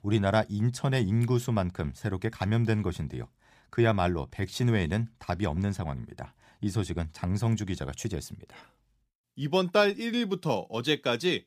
우리나라 인천의 인구수만큼 새롭게 감염된 것인데요. 그야말로 백신 외에는 답이 없는 상황입니다. 이 소식은 장성주 기자가 취재했습니다. 이번 달 1일부터 어제까지